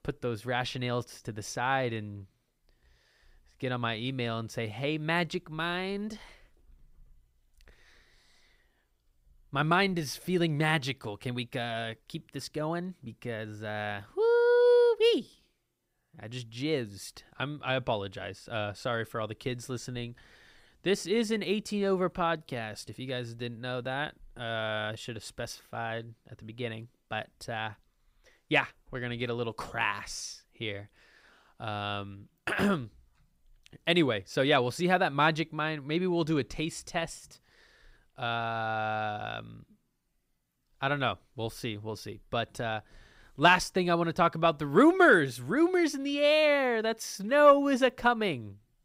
put those Rationales to the side and get on my email and say hey magic mind My mind is feeling magical. Can we uh, keep this going? Because, uh, whoo wee. I just jizzed. I'm, I apologize. Uh, sorry for all the kids listening. This is an 18 over podcast. If you guys didn't know that, uh, I should have specified at the beginning. But uh, yeah, we're going to get a little crass here. Um, anyway, so yeah, we'll see how that magic mind, maybe we'll do a taste test. Uh, I don't know. We'll see. We'll see. But uh, last thing I want to talk about the rumors. Rumors in the air that snow is a coming,